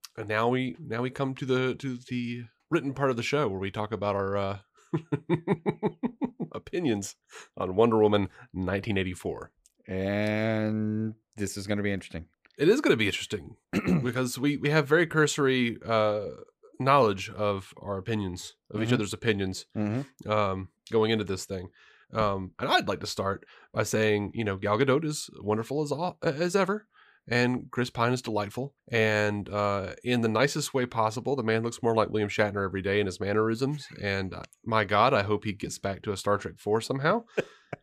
and now we, now we come to the, to the written part of the show where we talk about our uh, opinions on Wonder Woman 1984. And this is going to be interesting. It is going to be interesting because we, we have very cursory uh, knowledge of our opinions of mm-hmm. each other's opinions mm-hmm. um, going into this thing. Um, and I'd like to start by saying, you know, Gal Gadot is wonderful as all, as ever, and Chris Pine is delightful and uh, in the nicest way possible. The man looks more like William Shatner every day in his mannerisms. And uh, my God, I hope he gets back to a Star Trek four somehow.